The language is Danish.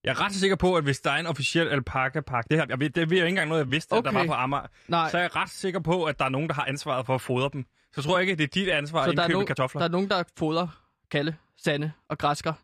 Jeg er ret sikker på, at hvis der er en officiel alpaka-pakke, det, det ved jeg ikke engang, noget jeg vidste, okay. at der var på Amager, Nej. så er jeg ret sikker på, at der er nogen, der har ansvaret for at fodre dem. Så tror jeg ikke, at det er dit ansvar så at indkøbe der er nogen, kartofler. der er nogen, der fodrer kalle, sande og græsker?